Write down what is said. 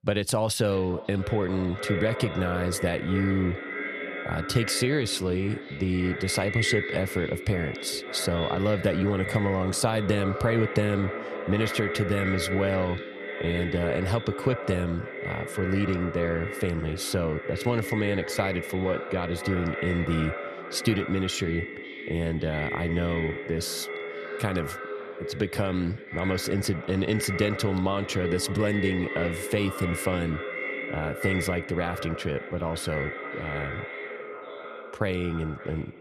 but it's also important to recognize that you. Uh, take seriously the discipleship effort of parents, so I love that you want to come alongside them, pray with them, minister to them as well and uh, and help equip them uh, for leading their families so that 's wonderful man, excited for what God is doing in the student ministry and uh, I know this kind of it 's become almost inc- an incidental mantra, this blending of faith and fun, uh, things like the rafting trip, but also um, Praying and, and